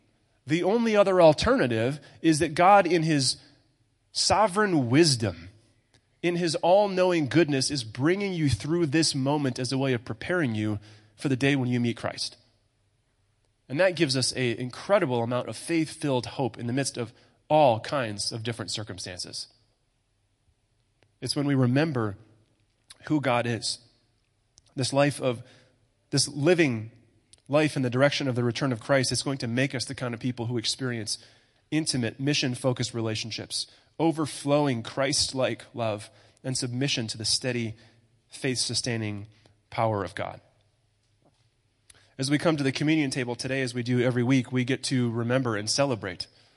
The only other alternative is that God, in His sovereign wisdom, in His all knowing goodness, is bringing you through this moment as a way of preparing you for the day when you meet Christ. And that gives us an incredible amount of faith filled hope in the midst of all kinds of different circumstances. It's when we remember who God is, this life of this living. Life in the direction of the return of Christ is going to make us the kind of people who experience intimate, mission focused relationships, overflowing Christ like love, and submission to the steady, faith sustaining power of God. As we come to the communion table today, as we do every week, we get to remember and celebrate